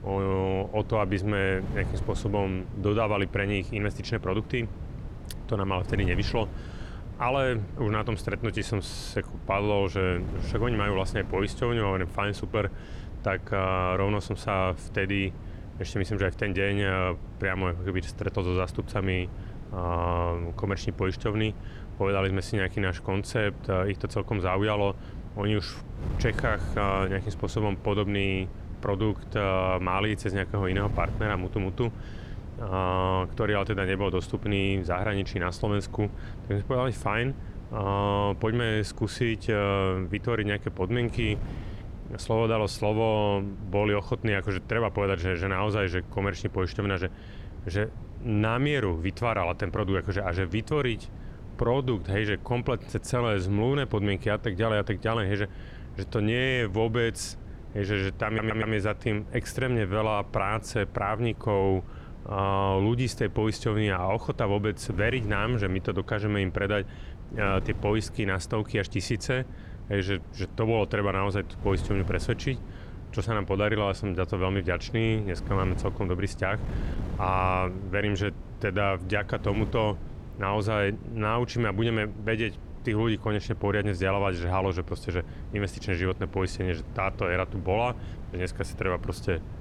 o, o to, aby sme nejakým spôsobom dodávali pre nich investičné produkty. To nám ale vtedy nevyšlo. Ale už na tom stretnutí som sa padlo, že však oni majú vlastne aj a hovorím, fajn, super, tak rovno som sa vtedy, ešte myslím, že aj v ten deň, priamo ako keby stretol so zástupcami komerční pošťovný. Povedali sme si nejaký náš koncept, ich to celkom zaujalo. Oni už v Čechách nejakým spôsobom podobný produkt mali cez nejakého iného partnera Mutu Mutu, ktorý ale teda nebol dostupný v zahraničí na Slovensku. Tak sme povedali fajn, poďme skúsiť vytvoriť nejaké podmienky, Slovo dalo slovo, boli ochotní, akože treba povedať, že, že naozaj, že komerční pojišťovňa, že že na mieru vytvárala ten produkt, akože a že vytvoriť produkt, hej, že kompletne celé zmluvné podmienky a tak ďalej a tak ďalej, že, to nie je vôbec, hej, že, že, tam je za tým extrémne veľa práce právnikov, ľudí z tej poisťovny a ochota vôbec veriť nám, že my to dokážeme im predať a, tie poisky na stovky až tisíce, hej, že, že, to bolo treba naozaj tú poisťovňu presvedčiť. Čo sa nám podarilo, a ja som za to veľmi vďačný. Dneska máme celkom dobrý vzťah a verím, že teda vďaka tomuto naozaj naučíme a budeme vedieť tých ľudí konečne poriadne vzdialovať, že halo, že, že investičné životné poistenie, že táto era tu bola, že dneska sa treba proste